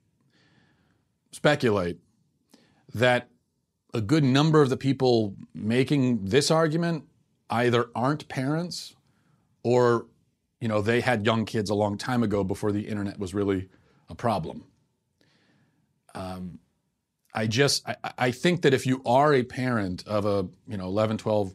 speculate that a good number of the people making this argument either aren't parents or you know, they had young kids a long time ago before the Internet was really a problem. Um, I just I, I think that if you are a parent of a, you know, 11, 12,